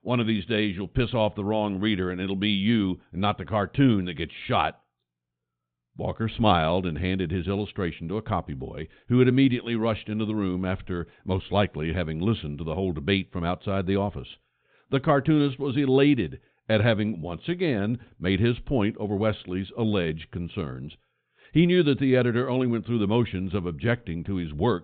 one of these days you'll piss off the wrong reader, and it'll be you, and not the cartoon, that gets shot. Walker smiled and handed his illustration to a copy boy, who had immediately rushed into the room after, most likely, having listened to the whole debate from outside the office. The cartoonist was elated at having once again made his point over Wesley's alleged concerns. He knew that the editor only went through the motions of objecting to his